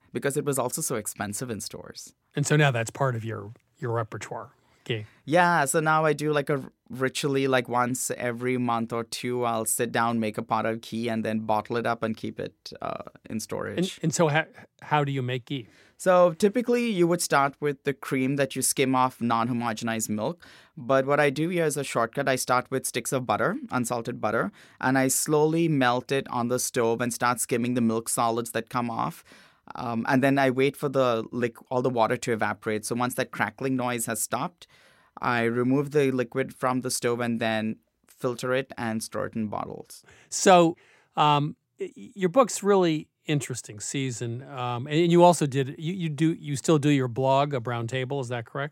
because it was also so expensive in stores. And so now that's part of your your repertoire, ghee. Okay. Yeah. So now I do like a. Ritually, like once every month or two I'll sit down make a pot of ghee and then bottle it up and keep it uh, in storage. And, and so ha- how do you make ghee? So typically you would start with the cream that you skim off non-homogenized milk but what I do here is a shortcut I start with sticks of butter unsalted butter and I slowly melt it on the stove and start skimming the milk solids that come off um, and then I wait for the like all the water to evaporate so once that crackling noise has stopped i remove the liquid from the stove and then filter it and store it in bottles so um, your book's really interesting season um, and you also did you, you do you still do your blog a brown table is that